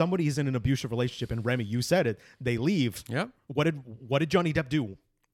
is in an abusive relationship and Remy, you said it, they leave. Yeah. What did What did Johnny Depp do?